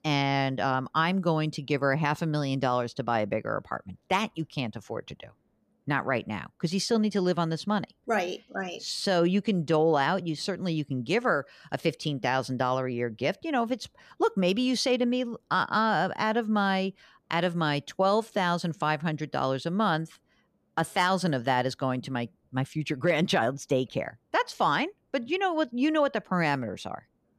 and um, I'm going to give her a half a million dollars to buy a bigger apartment. That you can't afford to do not right now because you still need to live on this money right right so you can dole out you certainly you can give her a fifteen thousand dollar a year gift you know if it's look maybe you say to me uh, uh, out of my out of my twelve thousand five hundred dollars a month a thousand of that is going to my my future grandchild's daycare that's fine but you know what you know what the parameters are